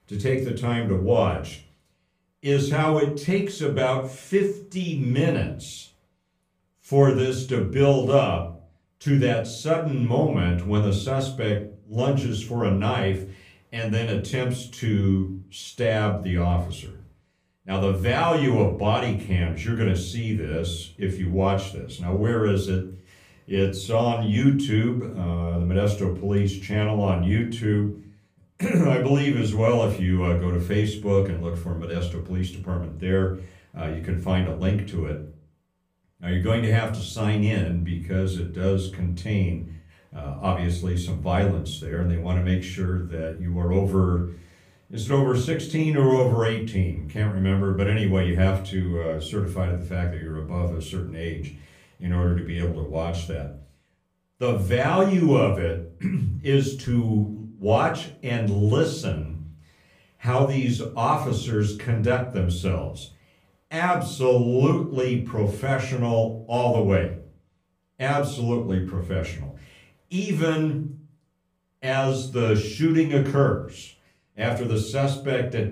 to take the time to watch. Is how it takes about 50 minutes for this to build up to that sudden moment when the suspect lunges for a knife and then attempts to stab the officer. Now, the value of body cams, you're going to see this if you watch this. Now, where is it? It's on YouTube, uh, the Modesto Police channel on YouTube i believe as well if you uh, go to facebook and look for modesto police department there uh, you can find a link to it now you're going to have to sign in because it does contain uh, obviously some violence there and they want to make sure that you are over is it over 16 or over 18 can't remember but anyway you have to uh, certify to the fact that you're above a certain age in order to be able to watch that the value of it is to watch and listen how these officers conduct themselves absolutely professional all the way absolutely professional even as the shooting occurs after the suspect